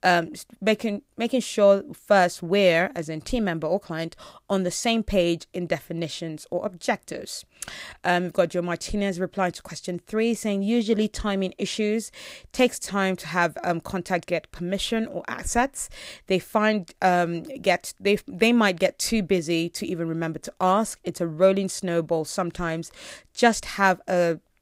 Um, making making sure first we're as a team member or client on the same page in definitions or objectives. Um, we've got your Martinez replying to question three, saying usually timing issues takes time to have um, contact get permission or assets. They find um, get they they might get too busy to even remember to ask. It's a rolling snowball. Sometimes just have a.